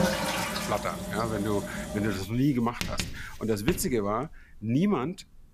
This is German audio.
flattern, ja, wenn du, wenn du das noch nie gemacht hast. Und das Witzige war, niemand,